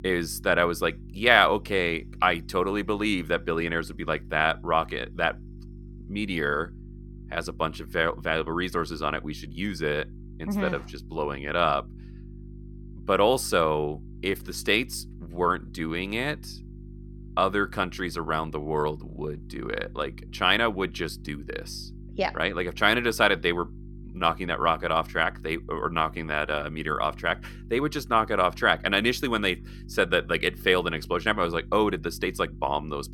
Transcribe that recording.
Is that I was like, yeah, okay, I totally believe that billionaires would be like that rocket, that meteor has a bunch of val- valuable resources on it. We should use it instead mm-hmm. of just blowing it up. But also, if the states weren't doing it, other countries around the world would do it. Like China would just do this yeah right like if china decided they were knocking that rocket off track they were knocking that uh meteor off track they would just knock it off track and initially when they said that like it failed an explosion i was like oh did the states like bomb those